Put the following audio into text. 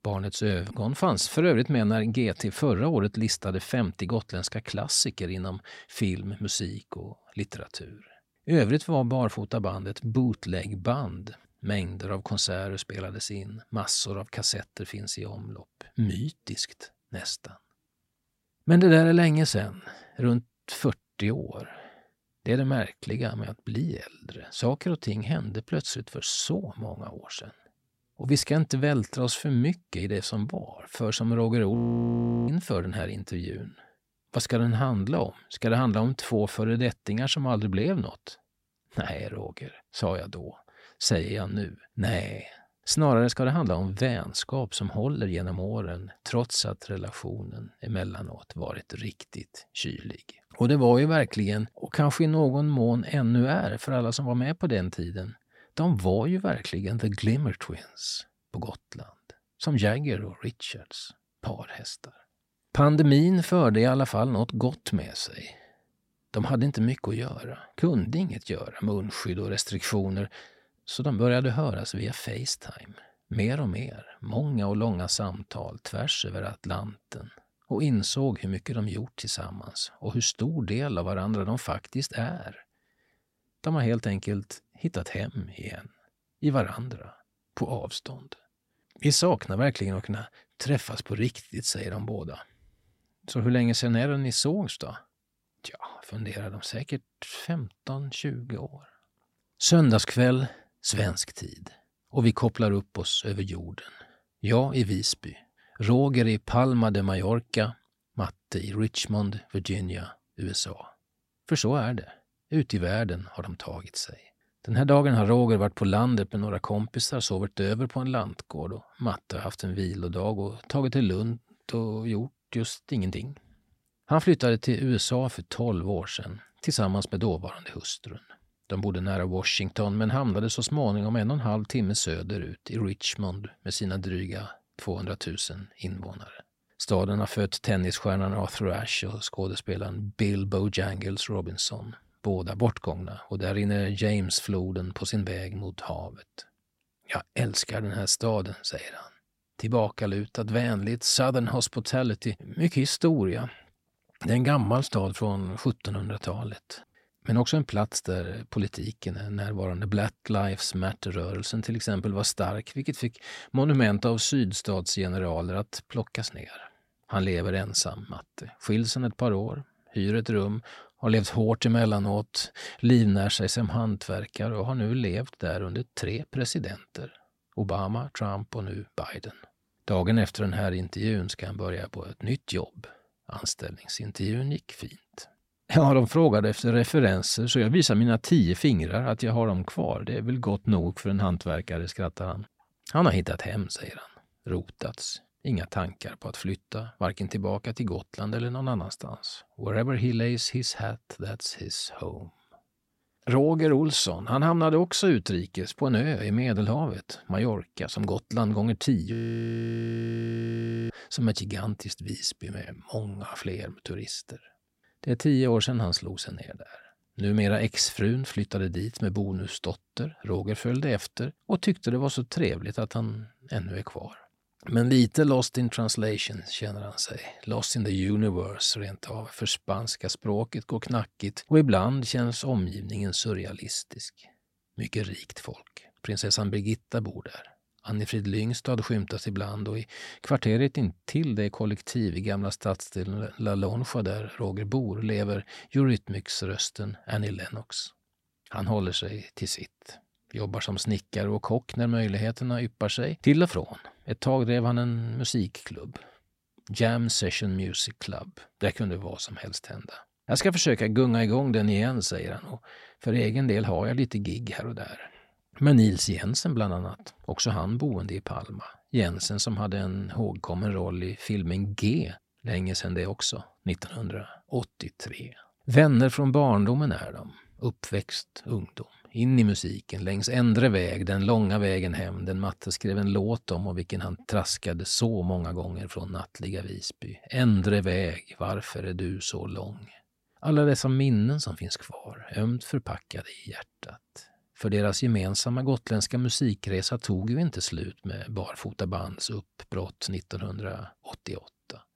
Barnets ögon fanns för övrigt med när GT förra året listade 50 gotländska klassiker inom film, musik och litteratur. övrigt var barfotabandet bootleg-band. Mängder av konserter spelades in, massor av kassetter finns i omlopp. Mytiskt. Nästan. Men det där är länge sedan. Runt 40 år. Det är det märkliga med att bli äldre. Saker och ting hände plötsligt för så många år sedan. Och vi ska inte vältra oss för mycket i det som var. För som Roger Olsson inför den här intervjun. Vad ska den handla om? Ska det handla om två föredettingar som aldrig blev något? Nej, Roger, sa jag då. Säger jag nu. Nej. Snarare ska det handla om vänskap som håller genom åren, trots att relationen emellanåt varit riktigt kylig. Och det var ju verkligen, och kanske i någon mån ännu är, för alla som var med på den tiden, de var ju verkligen the glimmer twins på Gotland. Som Jagger och Richards parhästar. Pandemin förde i alla fall något gott med sig. De hade inte mycket att göra, kunde inget göra. Munskydd och restriktioner. Så de började höras via Facetime, mer och mer. Många och långa samtal tvärs över Atlanten. Och insåg hur mycket de gjort tillsammans och hur stor del av varandra de faktiskt är. De har helt enkelt hittat hem igen, i varandra, på avstånd. Vi saknar verkligen att kunna träffas på riktigt, säger de båda. Så hur länge sedan är det ni sågs då? Tja, funderar de säkert 15-20 år. Söndagskväll. Svensk tid. Och vi kopplar upp oss över jorden. Jag i Visby. Roger i Palma de Mallorca. Matte i Richmond, Virginia, USA. För så är det. Ut i världen har de tagit sig. Den här dagen har Roger varit på landet med några kompisar, sovit över på en lantgård och matte har haft en vilodag och tagit det lugnt och gjort just ingenting. Han flyttade till USA för tolv år sedan tillsammans med dåvarande hustrun. De bodde nära Washington, men hamnade så småningom en och en halv timme söderut i Richmond med sina dryga 200 000 invånare. Staden har fött tennisstjärnan Arthur Ashe och skådespelaren Bill Bojangles Robinson. Båda bortgångna, och där rinner Jamesfloden på sin väg mot havet. Jag älskar den här staden, säger han. Tillbaka Tillbakalutat, vänligt, Southern hospitality. Mycket historia. Det är en gammal stad från 1700-talet. Men också en plats där politiken, är närvarande Black lives matter-rörelsen till exempel var stark, vilket fick monument av sydstadsgeneraler att plockas ner. Han lever ensam att Skilsen ett par år, hyr ett rum, har levt hårt emellanåt, livnär sig som hantverkare och har nu levt där under tre presidenter. Obama, Trump och nu Biden. Dagen efter den här intervjun ska han börja på ett nytt jobb. Anställningsintervjun gick fint har ja, de frågade efter referenser, så jag visar mina tio fingrar att jag har dem kvar. Det är väl gott nog för en hantverkare, skrattar han. Han har hittat hem, säger han. Rotats. Inga tankar på att flytta, varken tillbaka till Gotland eller någon annanstans. Wherever he lays his hat, that's his home. Roger Olsson, han hamnade också utrikes, på en ö i Medelhavet. Mallorca som Gotland gånger tio, som ett gigantiskt Visby med många fler turister. Det är tio år sedan han slog sig ner där. Numera exfrun flyttade dit med bonusdotter. Roger följde efter och tyckte det var så trevligt att han ännu är kvar. Men lite lost in translation känner han sig. Lost in the universe, rent av. För spanska språket går knackigt och ibland känns omgivningen surrealistisk. Mycket rikt folk. Prinsessan Brigitta bor där. Anni-Frid Lyngstad skymtas ibland och i kvarteret intill det kollektiv i gamla stadsdelen La Londonja där Roger bor lever Eurythmics-rösten Annie Lennox. Han håller sig till sitt. Jobbar som snickare och kock när möjligheterna yppar sig. Till och från. Ett tag drev han en musikklubb. Jam Session Music Club. Där kunde vad som helst hända. ”Jag ska försöka gunga igång den igen”, säger han, ”och för egen del har jag lite gig här och där. Men Nils Jensen, bland annat. Också han boende i Palma. Jensen som hade en ihågkommen roll i filmen G. Länge sedan det också, 1983. Vänner från barndomen är de, Uppväxt, ungdom. In i musiken, längs ändre väg, den långa vägen hem den Matte skreven låt om och vilken han traskade så många gånger från nattliga Visby. Ändre väg, varför är du så lång? Alla dessa minnen som finns kvar, ömt förpackade i hjärtat för deras gemensamma gotländska musikresa tog ju inte slut med Barfota-bands uppbrott